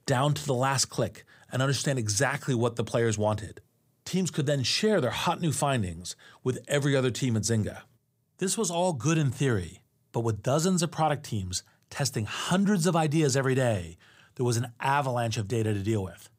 down to the last click and understand exactly what the players wanted. Teams could then share their hot new findings with every other team at Zynga. This was all good in theory, but with dozens of product teams testing hundreds of ideas every day, there was an avalanche of data to deal with.